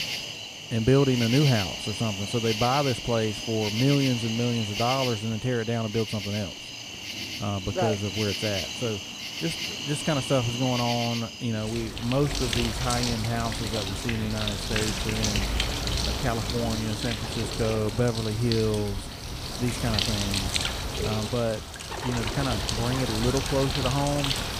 and building a new house or something, so they buy this place for millions and millions of dollars and then tear it down and build something else uh, because right. of where it's at. So, just this kind of stuff is going on. You know, we most of these high end houses that we see in the United States are in uh, California, San Francisco, Beverly Hills, these kind of things. Um, but you know, to kind of bring it a little closer to home.